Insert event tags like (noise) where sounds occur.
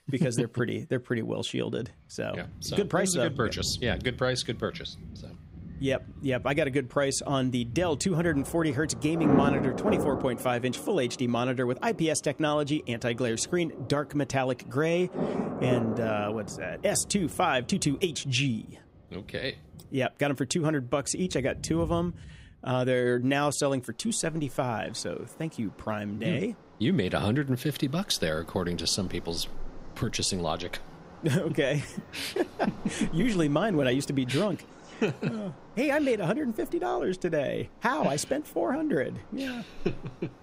because they're pretty (laughs) they're pretty well shielded so, yeah, so good price a good though. purchase yeah. yeah good price good purchase so yep yep i got a good price on the dell 240hz gaming monitor 24.5 inch full hd monitor with ips technology anti-glare screen dark metallic gray and uh, what's that s-2522h-g okay yep got them for 200 bucks each i got two of them uh, they're now selling for 275 so thank you prime day you made 150 bucks there according to some people's purchasing logic (laughs) okay (laughs) usually mine when i used to be drunk (laughs) uh, hey, I made one hundred and fifty dollars today. How I spent four hundred. Yeah,